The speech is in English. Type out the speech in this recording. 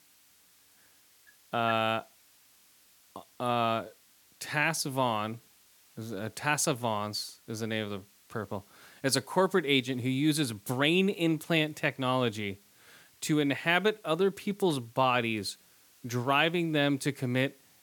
tasavon a Tassavons is the name of the purple is a corporate agent who uses brain implant technology to inhabit other people's bodies driving them to commit